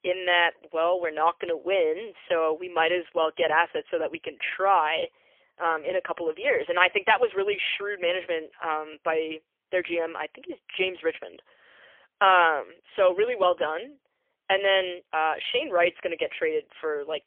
in that, well, we're not gonna win, so we might as well get assets so that we can try. Um, in a couple of years, and I think that was really shrewd management, um, by their GM. I think he's James Richmond. Um, so really well done. And then, uh, Shane Wright's gonna get traded for like